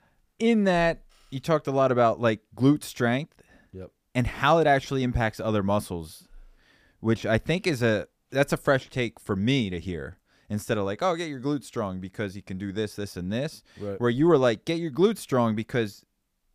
in that you talked a lot about like glute strength. Yep. And how it actually impacts other muscles. Which I think is a that's a fresh take for me to hear. Instead of like, oh get your glutes strong because you can do this, this, and this. Right. Where you were like, get your glutes strong because